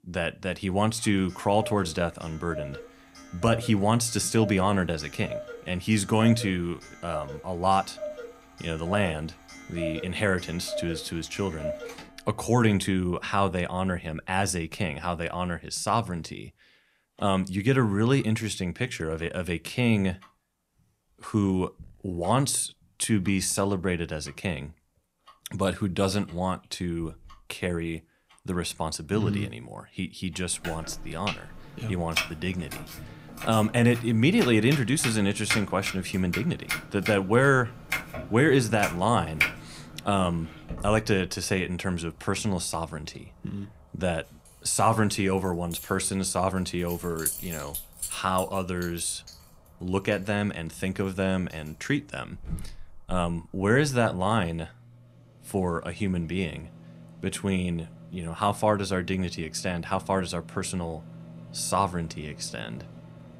that, that he wants to crawl towards death unburdened. But he wants to still be honored as a king. and he's going to um, allot you know the land, the inheritance to his, to his children, according to how they honor him as a king, how they honor his sovereignty. Um, you get a really interesting picture of a, of a king who wants to be celebrated as a king, but who doesn't want to carry the responsibility mm. anymore. He, he just wants the honor. Yeah. He wants the dignity. Um, and it immediately it introduces an interesting question of human dignity that, that where where is that line? Um, I like to, to say it in terms of personal sovereignty, mm-hmm. that sovereignty over one's person, sovereignty over, you know, how others look at them and think of them and treat them. Um, where is that line for a human being between, you know, how far does our dignity extend, How far does our personal sovereignty extend?